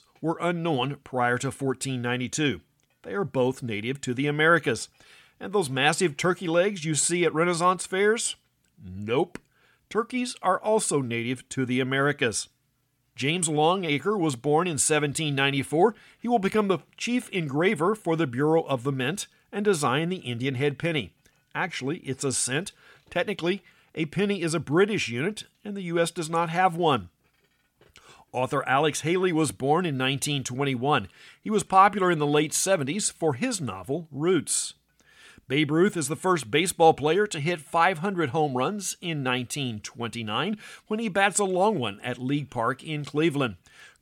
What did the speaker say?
were unknown prior to 1492. They are both native to the Americas. And those massive turkey legs you see at Renaissance fairs? Nope. Turkeys are also native to the Americas. James Longacre was born in 1794. He will become the chief engraver for the Bureau of the Mint and design the Indian head penny. Actually, it's a cent. Technically, a penny is a British unit, and the US does not have one. Author Alex Haley was born in 1921. He was popular in the late 70s for his novel, Roots. Babe Ruth is the first baseball player to hit 500 home runs in 1929 when he bats a long one at League Park in Cleveland.